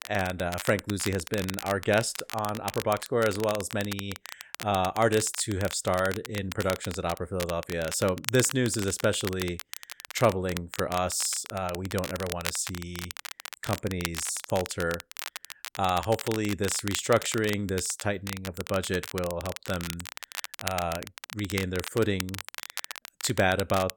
and uh, Frank Lucy has been our guest on Opera Box Score as well as many. Artists who have starred in productions at Opera Philadelphia. So, this news is especially troubling for us. Uh, We don't ever want to see companies falter. Uh, Hopefully, this restructuring, this tightening of the budget will help them uh, regain their footing. Too bad about